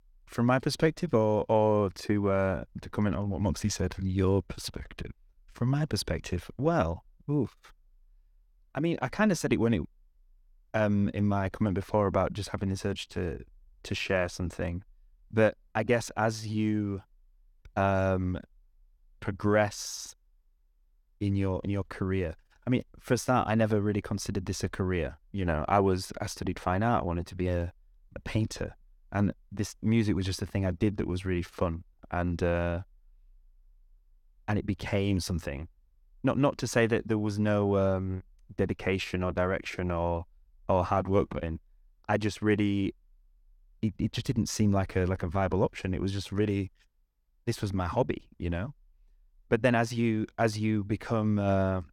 From my perspective or, or to uh, to comment on what Moxie said from your perspective. From my perspective, well, oof. I mean, I kind of said it when it um, in my comment before about just having this urge to to share something. But I guess as you um progress in your in your career, I mean, for a start, I never really considered this a career, you know. I was I studied fine art, I wanted to be a, a painter. And this music was just a thing I did that was really fun. And, uh, and it became something not, not to say that there was no, um, dedication or direction or, or hard work, but I just really, it, it just didn't seem like a, like a viable option. It was just really, this was my hobby, you know, but then as you, as you become,